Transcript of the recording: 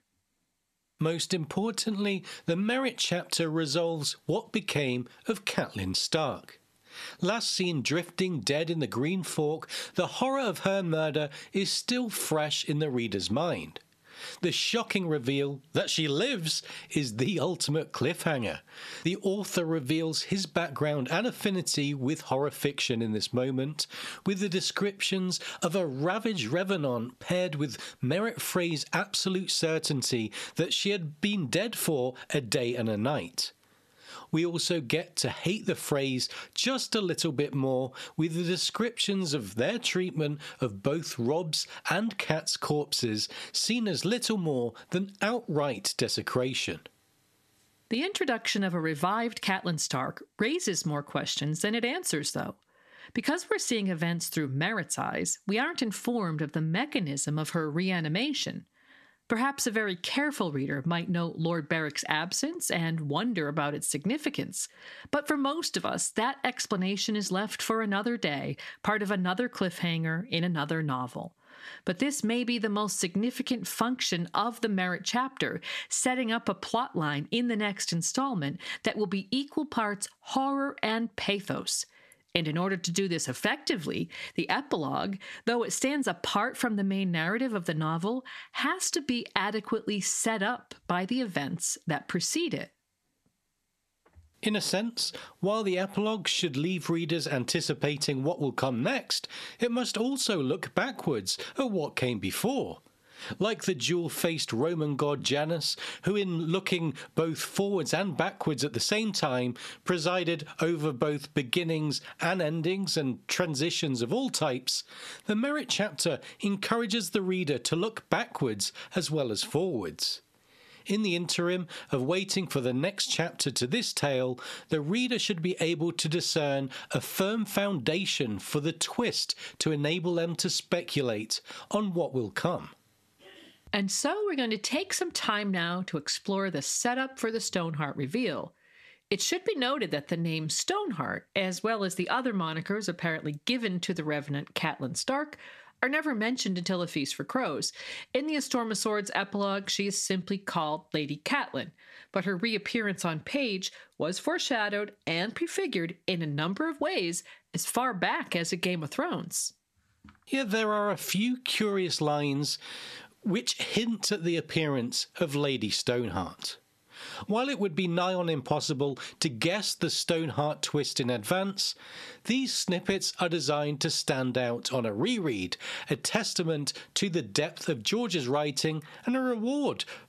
Most importantly, the Merit chapter resolves what became of Catelyn Stark. Last seen drifting dead in the Green Fork, the horror of her murder is still fresh in the reader's mind. The shocking reveal that she lives is the ultimate cliffhanger. The author reveals his background and affinity with horror fiction in this moment, with the descriptions of a ravaged revenant paired with Merritt Frey's absolute certainty that she had been dead for a day and a night. We also get to hate the phrase just a little bit more with the descriptions of their treatment of both Rob's and Kat's corpses seen as little more than outright desecration. The introduction of a revived Catelyn Stark raises more questions than it answers, though. Because we're seeing events through Merritt's eyes, we aren't informed of the mechanism of her reanimation. Perhaps a very careful reader might note Lord Berwick's absence and wonder about its significance. But for most of us, that explanation is left for another day, part of another cliffhanger in another novel. But this may be the most significant function of the merit chapter, setting up a plot line in the next installment that will be equal parts horror and pathos. And in order to do this effectively, the epilogue, though it stands apart from the main narrative of the novel, has to be adequately set up by the events that precede it. In a sense, while the epilogue should leave readers anticipating what will come next, it must also look backwards at what came before like the jewel-faced roman god janus who in looking both forwards and backwards at the same time presided over both beginnings and endings and transitions of all types the merit chapter encourages the reader to look backwards as well as forwards in the interim of waiting for the next chapter to this tale the reader should be able to discern a firm foundation for the twist to enable them to speculate on what will come and so we're going to take some time now to explore the setup for the Stoneheart reveal. It should be noted that the name Stoneheart, as well as the other monikers apparently given to the Revenant Catelyn Stark, are never mentioned until A Feast for Crows. In the A Storm of Swords epilogue, she is simply called Lady Catelyn, but her reappearance on page was foreshadowed and prefigured in a number of ways as far back as A Game of Thrones. Here, yeah, there are a few curious lines which hint at the appearance of lady stoneheart while it would be nigh on impossible to guess the stoneheart twist in advance these snippets are designed to stand out on a reread a testament to the depth of george's writing and a reward